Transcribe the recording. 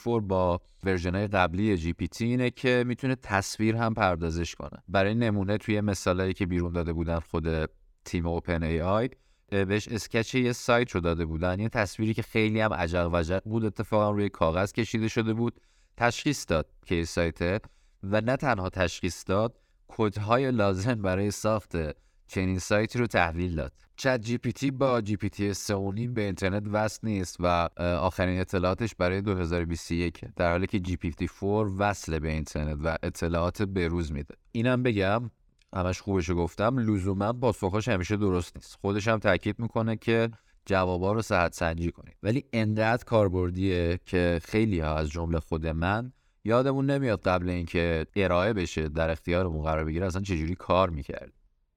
با ورژن های قبلی GPT اینه که میتونه تصویر هم پردازش کنه. برای نمونه توی مثالی که بیرون داده بودن خود تیم OpenAI ای آی، بهش اسکچ یه سایت رو داده بودن، یه تصویری که خیلی هم عجب وجج بود اتفاقا روی کاغذ کشیده شده بود، تشخیص داد که سایت و نه تنها تشخیص داد های لازم برای ساخت چنین سایت رو تحویل داد چت جی پی تی با جی پی تی به اینترنت وصل نیست و آخرین اطلاعاتش برای 2021 در حالی که جی پی 4 وصل به اینترنت و اطلاعات به روز میده اینم بگم همش خوبش گفتم لزوما با همیشه درست نیست خودش هم تاکید میکنه که جوابا رو صحت سنجی کنید ولی انقدر کاربردیه که خیلی از جمله خود من یادمون نمیاد قبل اینکه ارائه بشه در اختیار قرار بگیره اصلا چجوری کار میکرد